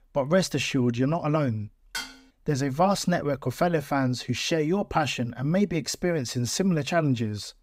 but rest assured you're not alone. There's a vast network of fellow fans who share your passion and may be experiencing similar challenges.